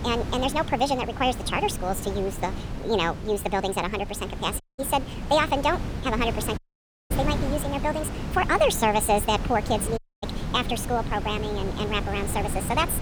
and and there's no provision that requires the charter schools to use the you know use the buildings at 100% capacity he said they often don't have a hundred percent capacity because they might be using their buildings for other services that poor kids need, like after school programming and, and wraparound services. So that's